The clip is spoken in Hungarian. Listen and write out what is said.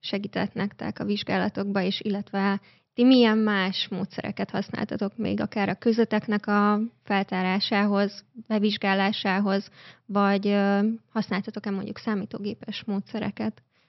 segített nektek a vizsgálatokba, és illetve ti milyen más módszereket használtatok még akár a közöteknek a feltárásához, bevizsgálásához, vagy használtatok-e mondjuk számítógépes módszereket?